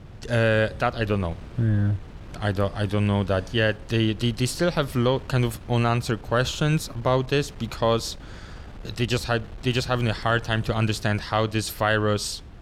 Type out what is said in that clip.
that I don't know yeah. I don't I don't know that yet they they, they still have lo- kind of unanswered questions about this because they just had they just having a hard time to understand how this virus,